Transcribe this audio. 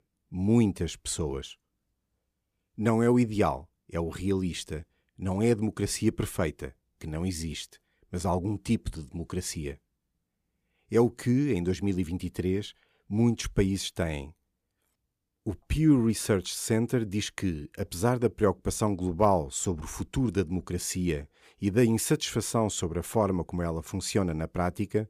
muitas pessoas. Não é o ideal, é o realista. Não é a democracia perfeita, que não existe, mas há algum tipo de democracia. É o que, em 2023, muitos países têm. O Pew Research Center diz que, apesar da preocupação global sobre o futuro da democracia e da insatisfação sobre a forma como ela funciona na prática,